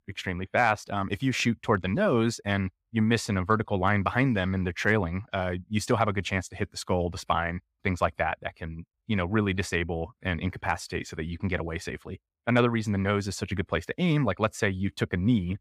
extremely fast. Um, if you shoot toward the nose and you miss in a vertical line behind them and they're trailing, uh, you still have a good chance to hit the skull, the spine, things like that that can. You know, really disable and incapacitate so that you can get away safely. Another reason the nose is such a good place to aim, like let's say you took a knee